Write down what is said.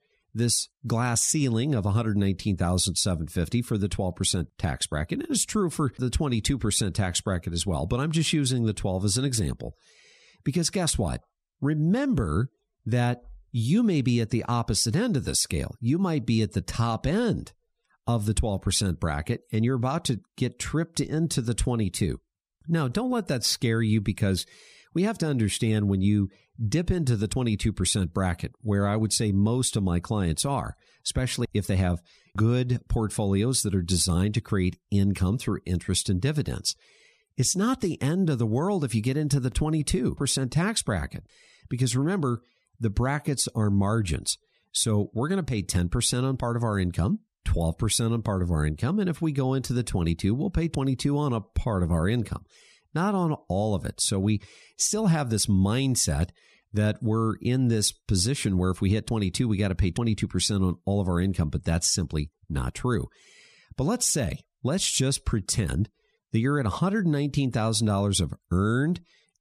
this glass ceiling of 119,750 for the 12% tax bracket and it it's true for the 22% tax bracket as well but i'm just using the 12 as an example because guess what remember that you may be at the opposite end of the scale you might be at the top end of the 12% bracket and you're about to get tripped into the 22 now, don't let that scare you because we have to understand when you dip into the 22% bracket, where I would say most of my clients are, especially if they have good portfolios that are designed to create income through interest and dividends. It's not the end of the world if you get into the 22% tax bracket, because remember the brackets are margins. So we're going to pay 10% on part of our income. 12% on part of our income and if we go into the 22 we'll pay 22 on a part of our income not on all of it so we still have this mindset that we're in this position where if we hit 22 we got to pay 22% on all of our income but that's simply not true but let's say let's just pretend that you're at $119,000 of earned